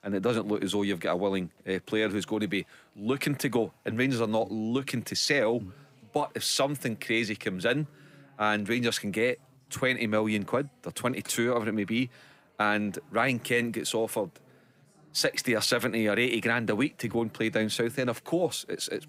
And it doesn't look as though you've got a willing uh, player who's going to be looking to go. And Rangers are not looking to sell. Mm. But if something crazy comes in, and Rangers can get twenty million quid or twenty-two, whatever it may be, and Ryan Kent gets offered sixty or seventy or eighty grand a week to go and play down south, then of course it's it's